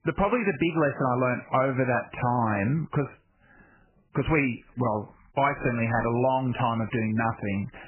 the probably the big lesson I learned over that time, because. Because we, well, I certainly had a long time of doing nothing